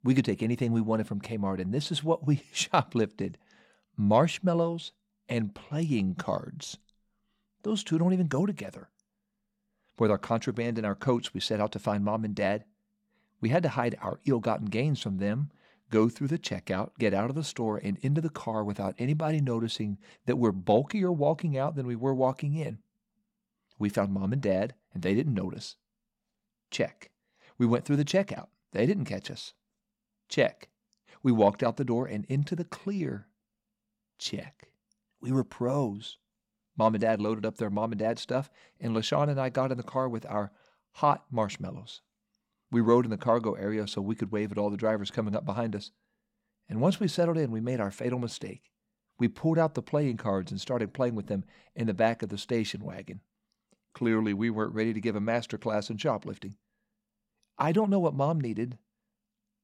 We could take anything we wanted from Kmart, and this is what we shoplifted marshmallows. And playing cards. Those two don't even go together. With our contraband and our coats, we set out to find Mom and Dad. We had to hide our ill-gotten gains from them, go through the checkout, get out of the store and into the car without anybody noticing that we're bulkier walking out than we were walking in. We found Mom and Dad and they didn't notice. Check. We went through the checkout. They didn't catch us. Check. We walked out the door and into the clear. Check. We were pros. Mom and Dad loaded up their Mom and Dad stuff, and LaShawn and I got in the car with our hot marshmallows. We rode in the cargo area so we could wave at all the drivers coming up behind us. And once we settled in, we made our fatal mistake. We pulled out the playing cards and started playing with them in the back of the station wagon. Clearly, we weren't ready to give a master class in shoplifting. I don't know what Mom needed,